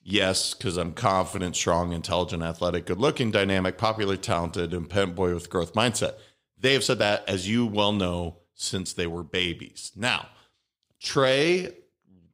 yes because i'm confident strong intelligent athletic good looking dynamic popular talented and pent boy with growth mindset they have said that as you well know since they were babies now trey